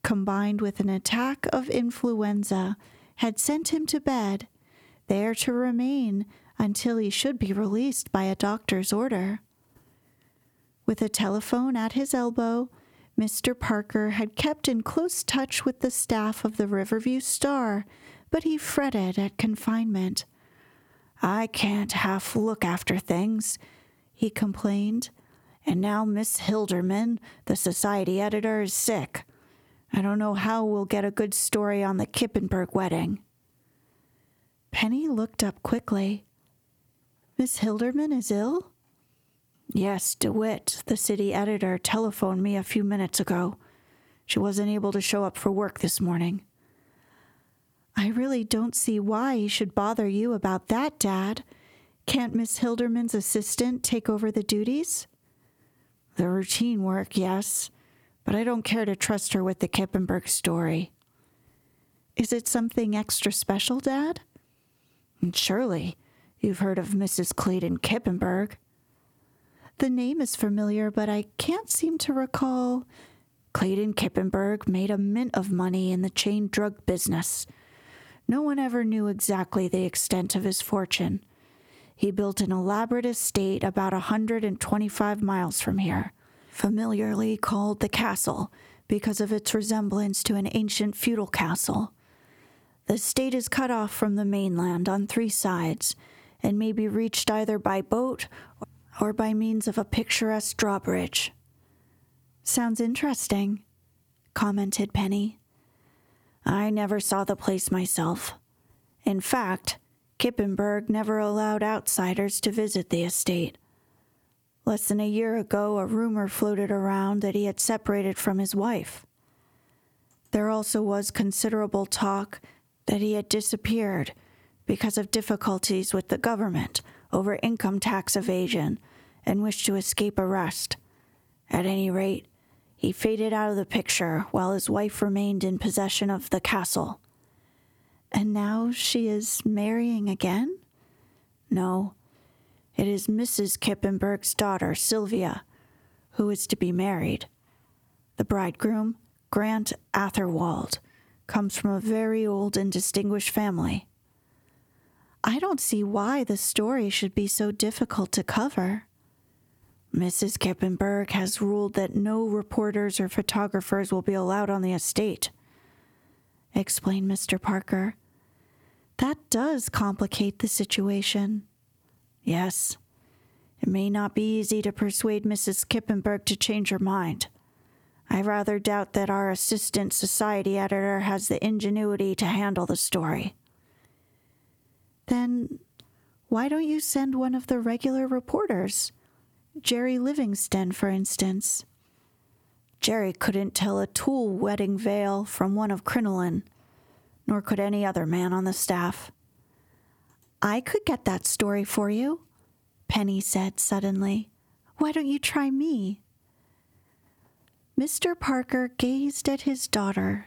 combined with an attack of influenza, had sent him to bed, there to remain until he should be released by a doctor's order. With a telephone at his elbow, Mr. Parker had kept in close touch with the staff of the Riverview Star. But he fretted at confinement. I can't half look after things, he complained. And now Miss Hilderman, the society editor, is sick. I don't know how we'll get a good story on the Kippenberg wedding. Penny looked up quickly. Miss Hilderman is ill? Yes, DeWitt, the city editor, telephoned me a few minutes ago. She wasn't able to show up for work this morning. I really don't see why he should bother you about that, Dad. Can't Miss Hilderman's assistant take over the duties? The routine work, yes, but I don't care to trust her with the Kippenberg story. Is it something extra special, Dad? And surely you've heard of Mrs. Clayton Kippenberg. The name is familiar, but I can't seem to recall. Clayton Kippenberg made a mint of money in the chain drug business. No one ever knew exactly the extent of his fortune. He built an elaborate estate about 125 miles from here, familiarly called the Castle because of its resemblance to an ancient feudal castle. The estate is cut off from the mainland on three sides and may be reached either by boat or by means of a picturesque drawbridge. Sounds interesting, commented Penny. I never saw the place myself. In fact, Kippenberg never allowed outsiders to visit the estate. Less than a year ago, a rumor floated around that he had separated from his wife. There also was considerable talk that he had disappeared because of difficulties with the government over income tax evasion and wished to escape arrest. At any rate, he faded out of the picture while his wife remained in possession of the castle. And now she is marrying again? No, it is Mrs. Kippenberg's daughter, Sylvia, who is to be married. The bridegroom, Grant Atherwald, comes from a very old and distinguished family. I don't see why the story should be so difficult to cover. Mrs. Kippenberg has ruled that no reporters or photographers will be allowed on the estate, explained Mr. Parker. That does complicate the situation. Yes. It may not be easy to persuade Mrs. Kippenberg to change her mind. I rather doubt that our assistant society editor has the ingenuity to handle the story. Then why don't you send one of the regular reporters? Jerry Livingston, for instance. Jerry couldn't tell a tool wedding veil from one of crinoline, nor could any other man on the staff. I could get that story for you, Penny said suddenly. Why don't you try me? Mr Parker gazed at his daughter